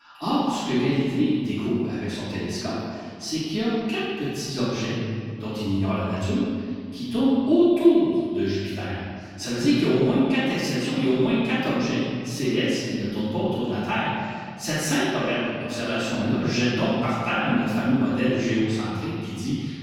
Or, ce que Galilée découvre avec son télescope, c'est qu'il y a quatre petits objets dont il ignore la nature qui tournent autour de Jupiter. Ça veut dire qu'il y a au moins quatre exceptions, il y a au moins quatre objets célestes qui ne tournent pas autour de la Terre. Cette simple observation-là jette donc par terre notre fameux modèle géocentrique qui dit